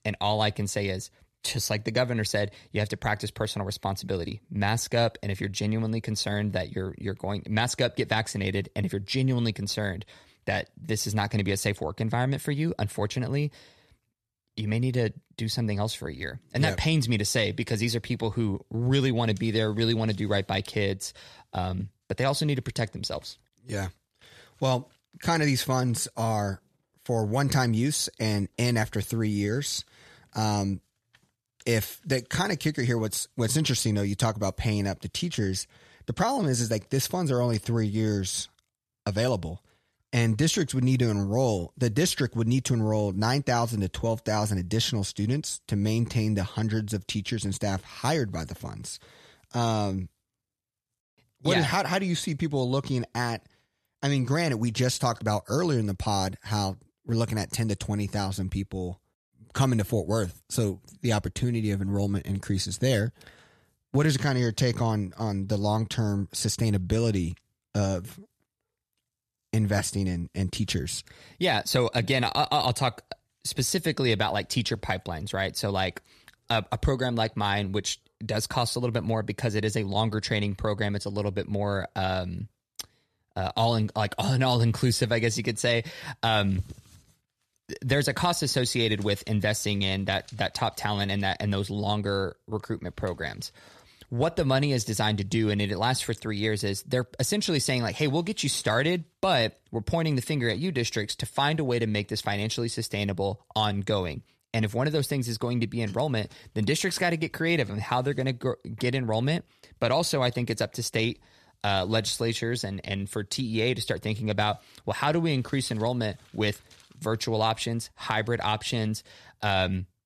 And all I can say is, just like the governor said, you have to practice personal responsibility. Mask up. And if you're genuinely concerned that you're you're going mask up, get vaccinated. And if you're genuinely concerned, that this is not going to be a safe work environment for you, unfortunately, you may need to do something else for a year, and yep. that pains me to say because these are people who really want to be there, really want to do right by kids, um, but they also need to protect themselves. Yeah, well, kind of these funds are for one time use, and in after three years, um, if the kind of kicker here, what's what's interesting though, you talk about paying up the teachers. The problem is, is like these funds are only three years available. And districts would need to enroll. The district would need to enroll nine thousand to twelve thousand additional students to maintain the hundreds of teachers and staff hired by the funds. Um, what? Yeah. Is, how? How do you see people looking at? I mean, granted, we just talked about earlier in the pod how we're looking at ten to twenty thousand people coming to Fort Worth, so the opportunity of enrollment increases there. What is kind of your take on on the long term sustainability of? investing in, in teachers yeah so again I'll, I'll talk specifically about like teacher pipelines right so like a, a program like mine which does cost a little bit more because it is a longer training program it's a little bit more um, uh, all in like all, in all inclusive i guess you could say um, there's a cost associated with investing in that that top talent and that and those longer recruitment programs what the money is designed to do and it lasts for three years is they're essentially saying like, Hey, we'll get you started, but we're pointing the finger at you districts to find a way to make this financially sustainable ongoing. And if one of those things is going to be enrollment, then districts got to get creative on how they're going gr- to get enrollment. But also I think it's up to state, uh, legislatures and, and for TEA to start thinking about, well, how do we increase enrollment with virtual options, hybrid options? Um,